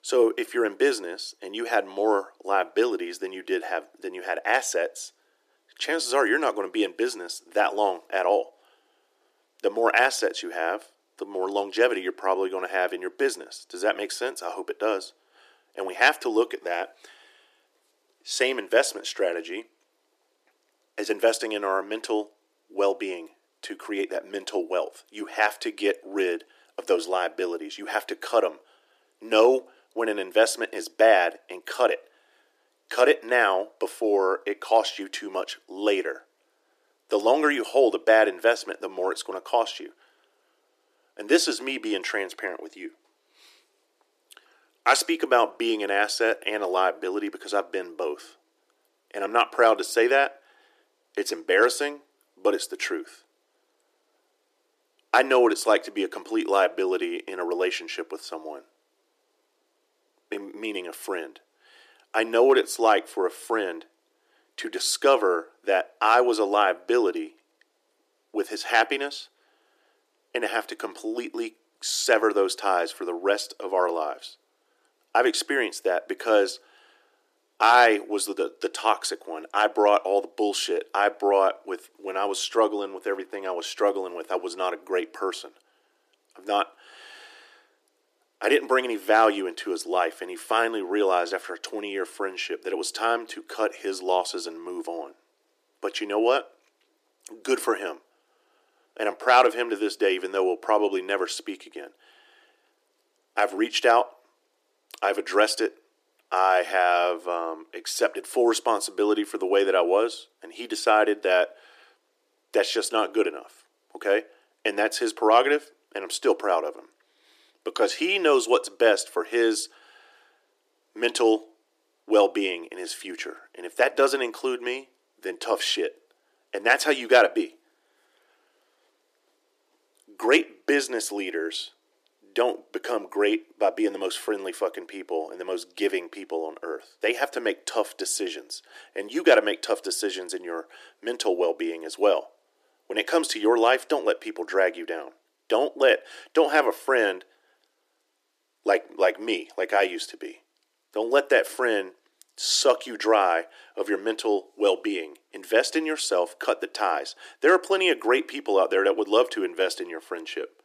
so if you're in business and you had more liabilities than you did have than you had assets chances are you're not going to be in business that long at all the more assets you have. The more longevity you're probably going to have in your business. Does that make sense? I hope it does. And we have to look at that same investment strategy as investing in our mental well being to create that mental wealth. You have to get rid of those liabilities, you have to cut them. Know when an investment is bad and cut it. Cut it now before it costs you too much later. The longer you hold a bad investment, the more it's going to cost you. And this is me being transparent with you. I speak about being an asset and a liability because I've been both. And I'm not proud to say that. It's embarrassing, but it's the truth. I know what it's like to be a complete liability in a relationship with someone, meaning a friend. I know what it's like for a friend to discover that I was a liability with his happiness to have to completely sever those ties for the rest of our lives i've experienced that because i was the, the toxic one i brought all the bullshit i brought with when i was struggling with everything i was struggling with i was not a great person i've not. i didn't bring any value into his life and he finally realized after a twenty year friendship that it was time to cut his losses and move on but you know what good for him. And I'm proud of him to this day, even though we'll probably never speak again. I've reached out. I've addressed it. I have um, accepted full responsibility for the way that I was. And he decided that that's just not good enough. Okay. And that's his prerogative. And I'm still proud of him because he knows what's best for his mental well being and his future. And if that doesn't include me, then tough shit. And that's how you got to be. Great business leaders don't become great by being the most friendly fucking people and the most giving people on earth. They have to make tough decisions. And you gotta make tough decisions in your mental well-being as well. When it comes to your life, don't let people drag you down. Don't let don't have a friend like like me, like I used to be. Don't let that friend drag. Suck you dry of your mental well being. Invest in yourself. Cut the ties. There are plenty of great people out there that would love to invest in your friendship.